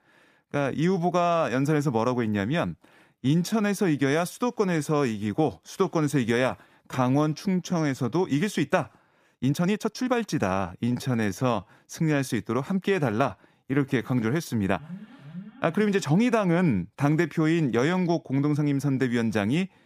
이 후보가 연설에서 뭐라고 했냐면 인천에서 이겨야 수도권에서 이기고 수도권에서 이겨야 강원 충청에서도 이길 수 있다. 인천이 첫 출발지다. 인천에서 승리할 수 있도록 함께해달라. 이렇게 강조를 했습니다. 아, 그럼 이제 정의당은 당대표인 여영국 공동상임선대위원장이